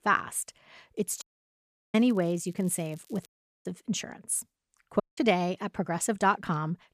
fast. It's just many ways you can save with Progressive Insurance. Quote today at progressive.com